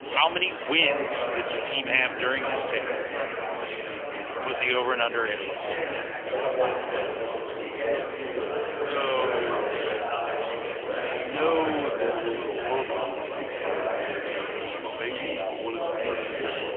How many wins did the team have during his tenure? I put the over and under at 18. 18. So I know that I'm a little haunted by this time period because the Bengals were one of the teams that were